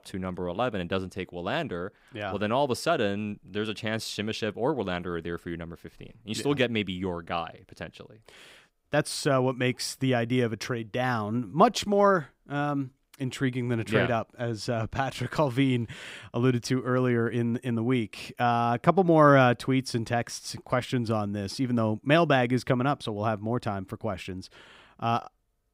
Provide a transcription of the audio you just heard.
to number eleven and doesn't take Willander. Yeah. Well, then all of a sudden, there's a chance Shimishev or Willander are there for your number fifteen. You yeah. still get maybe your guy potentially. That's uh, what makes the idea of a trade down much more um, intriguing than a trade yeah. up, as uh, Patrick Colvin alluded to earlier in in the week. Uh, a couple more uh, tweets and texts, questions on this. Even though mailbag is coming up, so we'll have more time for questions. Uh,